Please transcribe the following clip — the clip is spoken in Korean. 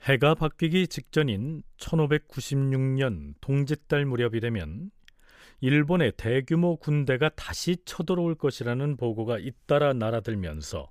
해가 바뀌기 직전인 1596년 동짓달 무렵이 되면 일본의 대규모 군대가 다시 쳐들어올 것이라는 보고가 잇따라 날아들면서